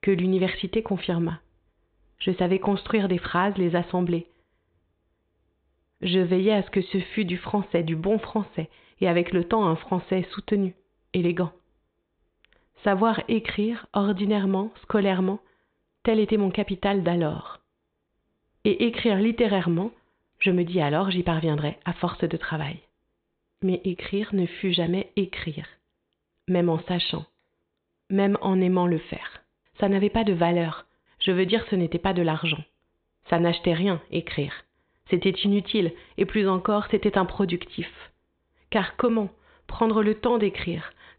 que l'université confirma. Je savais construire des phrases, les assembler. Je veillais à ce que ce fût du français, du bon français, et avec le temps un français soutenu, élégant. Savoir écrire, ordinairement, scolairement, tel était mon capital d'alors. Et écrire littérairement, je me dis alors j'y parviendrai, à force de travail. Mais écrire ne fut jamais écrire, même en sachant, même en aimant le faire. Ça n'avait pas de valeur, je veux dire ce n'était pas de l'argent. Ça n'achetait rien, écrire. C'était inutile, et plus encore, c'était improductif. Car comment prendre le temps d'écrire,